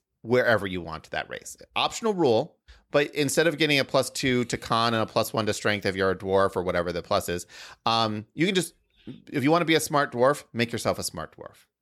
wherever you want that race. Optional rule, but instead of getting a plus two to con and a plus one to strength if you're a dwarf or whatever the plus is, um, you can just if you want to be a smart dwarf make yourself a smart dwarf